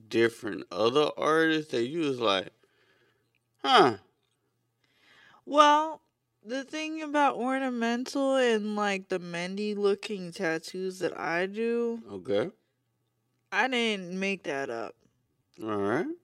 different other artists that you was like, huh? Well, the thing about ornamental and like the Mendy looking tattoos that I do, okay, I didn't make that up. All right.